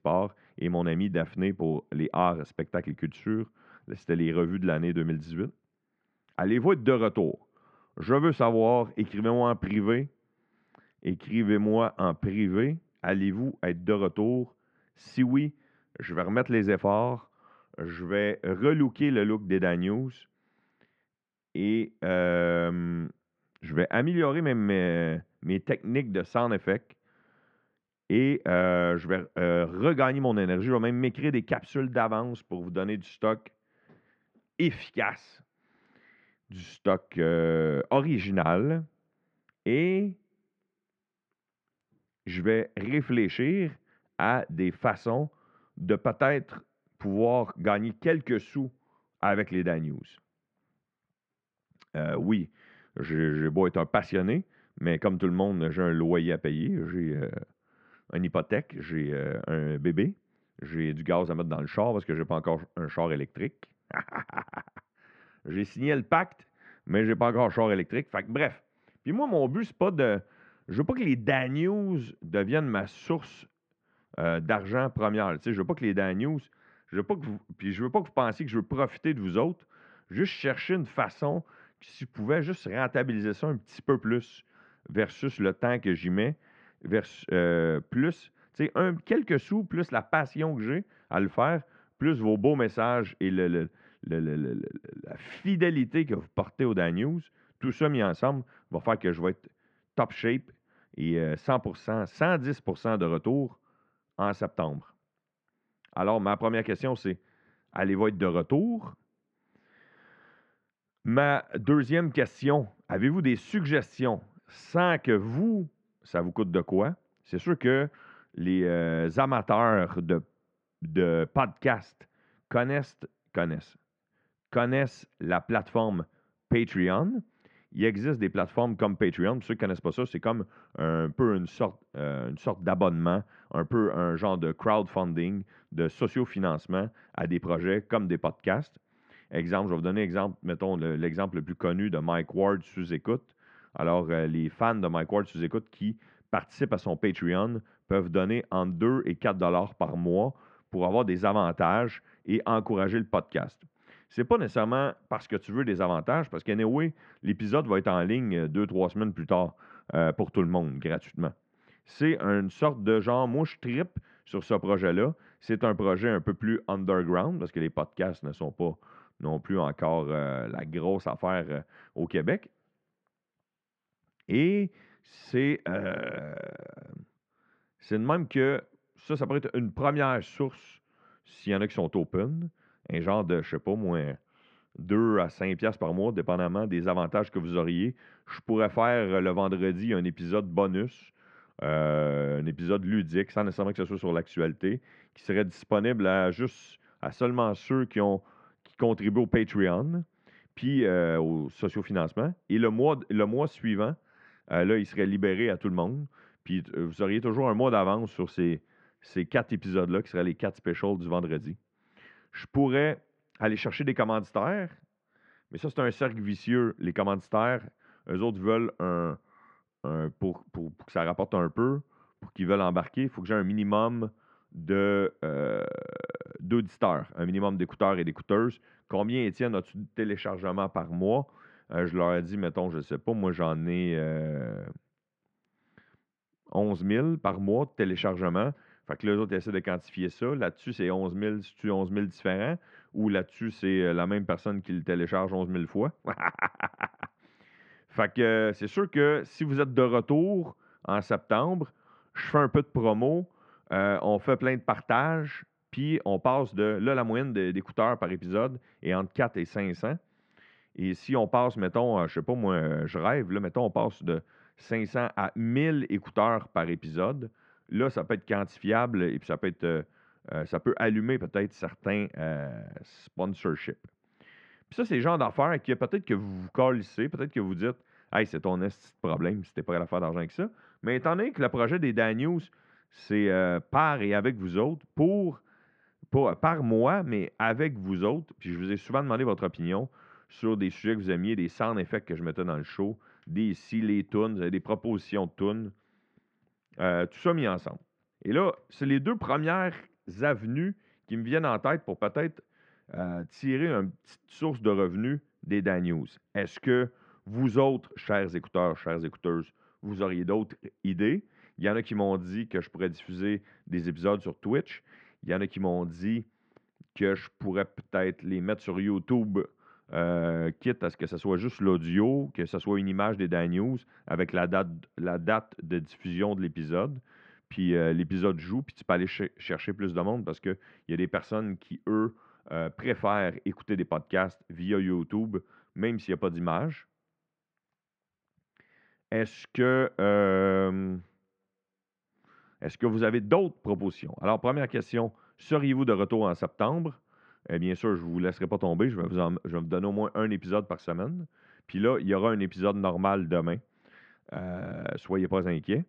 et mon ami Daphné pour les arts, spectacles et culture. C'était les revues de l'année 2018. Allez-vous être de retour? Je veux savoir. Écrivez-moi en privé. Écrivez-moi en privé. Allez-vous être de retour? Si oui, je vais remettre les efforts. Je vais relooker le look des Dan News. Et. Euh je vais améliorer mes, mes, mes techniques de sans effect et euh, je vais euh, regagner mon énergie. Je vais même m'écrire des capsules d'avance pour vous donner du stock efficace, du stock euh, original. Et je vais réfléchir à des façons de peut-être pouvoir gagner quelques sous avec les Dan News. Euh, oui. J'ai, j'ai beau être un passionné, mais comme tout le monde, j'ai un loyer à payer. J'ai euh, une hypothèque, j'ai euh, un bébé, j'ai du gaz à mettre dans le char parce que j'ai pas encore un char électrique. j'ai signé le pacte, mais j'ai pas encore un char électrique. Fait que, bref. Puis moi, mon but, c'est pas de. Je veux pas que les Dan News deviennent ma source euh, d'argent première. Tu sais, je veux pas que les Dan News. Je veux pas que vous... Puis je veux pas que vous pensiez que je veux profiter de vous autres. Juste chercher une façon que si je pouvais juste rentabiliser ça un petit peu plus versus le temps que j'y mets, versus, euh, plus, tu sais, quelques sous, plus la passion que j'ai à le faire, plus vos beaux messages et le, le, le, le, le, la fidélité que vous portez au Dan News, tout ça mis ensemble va faire que je vais être top shape et euh, 100%, 110% de retour en septembre. Alors, ma première question, c'est allez-vous être de retour? Ma deuxième question, avez-vous des suggestions sans que vous, ça vous coûte de quoi? C'est sûr que les euh, amateurs de, de podcasts connaissent, connaissent, connaissent la plateforme Patreon. Il existe des plateformes comme Patreon. Pour ceux qui ne connaissent pas ça, c'est comme un peu une sorte, euh, une sorte d'abonnement, un peu un genre de crowdfunding, de socio-financement à des projets comme des podcasts. Exemple, je vais vous donner exemple, mettons l'exemple le plus connu de Mike Ward sous écoute. Alors, euh, les fans de Mike Ward sous écoute qui participent à son Patreon peuvent donner entre 2 et 4 par mois pour avoir des avantages et encourager le podcast. Ce n'est pas nécessairement parce que tu veux des avantages, parce qu'en l'épisode va être en ligne deux 3 trois semaines plus tard euh, pour tout le monde gratuitement. C'est une sorte de genre mouche trippe sur ce projet-là. C'est un projet un peu plus underground parce que les podcasts ne sont pas non plus encore euh, la grosse affaire euh, au Québec. Et c'est, euh, c'est de même que ça, ça pourrait être une première source s'il y en a qui sont open, un genre de, je sais pas, moins 2 à 5 pièces par mois, dépendamment des avantages que vous auriez. Je pourrais faire le vendredi un épisode bonus. Euh, un épisode ludique, sans nécessairement que ce soit sur l'actualité, qui serait disponible à, juste, à seulement ceux qui, ont, qui contribuent au Patreon puis euh, au sociofinancement. Et le mois, le mois suivant, euh, là, il serait libéré à tout le monde. Puis vous auriez toujours un mois d'avance sur ces, ces quatre épisodes-là, qui seraient les quatre specials du vendredi. Je pourrais aller chercher des commanditaires, mais ça, c'est un cercle vicieux, les commanditaires. Eux autres veulent un euh, pour, pour, pour que ça rapporte un peu, pour qu'ils veulent embarquer, il faut que j'ai un minimum d'auditeurs, de, euh, de un minimum d'écouteurs et d'écouteuses. Combien, Étienne, as-tu de téléchargements par mois? Euh, je leur ai dit, mettons, je ne sais pas, moi j'en ai euh, 11 000 par mois de téléchargements. Fait que les autres essaient de quantifier ça. Là-dessus, c'est 11 000, si tu as 11 000 différents, ou là-dessus, c'est la même personne qui le télécharge 11 000 fois? Fait que euh, c'est sûr que si vous êtes de retour en septembre, je fais un peu de promo, euh, on fait plein de partages, puis on passe de. Là, la moyenne d'écouteurs par épisode est entre 4 et 500. Et si on passe, mettons, je sais pas, moi, je rêve, là, mettons, on passe de 500 à 1000 écouteurs par épisode. Là, ça peut être quantifiable et puis ça peut, être, euh, ça peut allumer peut-être certains euh, sponsorships. Puis ça, c'est le genre d'affaires qui peut-être que vous vous peut-être que vous dites, hey, c'est ton est problème, c'était si pas prêt à faire d'argent avec ça. Mais étant donné que le projet des Daniels, c'est euh, par et avec vous autres, pour, pas par moi, mais avec vous autres, puis je vous ai souvent demandé votre opinion sur des sujets que vous aimiez, des sans effet que je mettais dans le show, des si, les tunes, des propositions de tunes, euh, tout ça mis ensemble. Et là, c'est les deux premières avenues qui me viennent en tête pour peut-être. Euh, tirer une petite source de revenus des Dan News. Est-ce que vous autres, chers écouteurs, chers écouteuses, vous auriez d'autres idées? Il y en a qui m'ont dit que je pourrais diffuser des épisodes sur Twitch. Il y en a qui m'ont dit que je pourrais peut-être les mettre sur YouTube, euh, quitte à ce que ce soit juste l'audio, que ce soit une image des Dan News avec la date, la date de diffusion de l'épisode. Puis euh, l'épisode joue, puis tu peux aller ch- chercher plus de monde parce qu'il y a des personnes qui, eux, euh, préfère écouter des podcasts via YouTube, même s'il n'y a pas d'image. Est-ce que... Euh, est-ce que vous avez d'autres propositions? Alors, première question, seriez-vous de retour en septembre? Et bien sûr, je ne vous laisserai pas tomber. Je vais, vous en, je vais vous donner au moins un épisode par semaine. Puis là, il y aura un épisode normal demain. Euh, soyez pas inquiets.